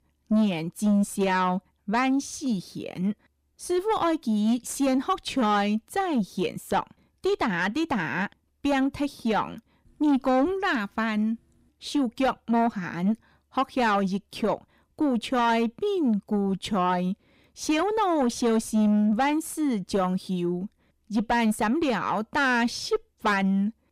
，夜尽宵，万事险。师傅爱其先学才，再显熟。滴答滴答，别太响。二公打饭，手脚磨汗，学校一曲，故吹变故吹。小脑小心，万事将休。一般三料打十份